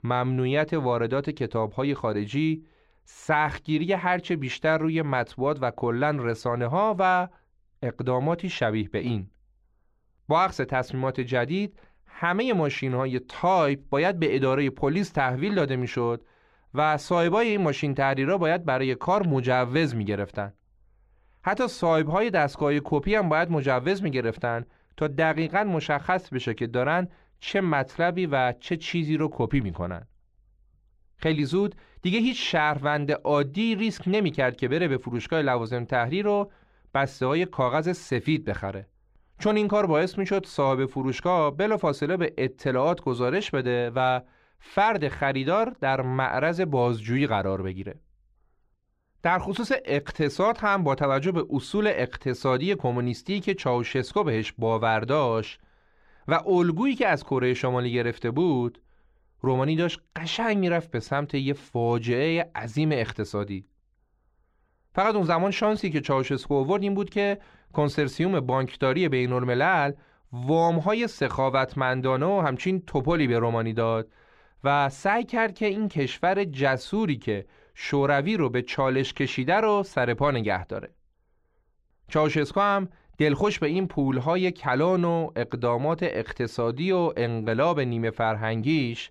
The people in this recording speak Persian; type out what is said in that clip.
ممنوعیت واردات کتاب های خارجی سختگیری هرچه بیشتر روی مطبوعات و کلن رسانه ها و اقداماتی شبیه به این با عقص تصمیمات جدید همه ماشین های تایپ باید به اداره پلیس تحویل داده میشد و صاحبای این ماشین تحریر را باید برای کار مجوز می گرفتن. حتی صاحب های دستگاه کپی هم باید مجوز می گرفتن تا دقیقا مشخص بشه که دارن چه مطلبی و چه چیزی رو کپی میکنن. خیلی زود دیگه هیچ شهروند عادی ریسک نمیکرد که بره به فروشگاه لوازم تحریر رو بسته های کاغذ سفید بخره. چون این کار باعث می شد صاحب فروشگاه بلافاصله فاصله به اطلاعات گزارش بده و فرد خریدار در معرض بازجویی قرار بگیره. در خصوص اقتصاد هم با توجه به اصول اقتصادی کمونیستی که چاوشسکو بهش باور داشت و الگویی که از کره شمالی گرفته بود، رومانی داشت قشنگ میرفت به سمت یه فاجعه عظیم اقتصادی. فقط اون زمان شانسی که چاوشسکو آورد این بود که کنسرسیوم بانکداری بینورملل وامهای سخاوتمندانه و همچین توپلی به رومانی داد و سعی کرد که این کشور جسوری که شوروی رو به چالش کشیده رو سر پا نگه داره. چاوشسکو هم دلخوش به این پولهای کلان و اقدامات اقتصادی و انقلاب نیمه فرهنگیش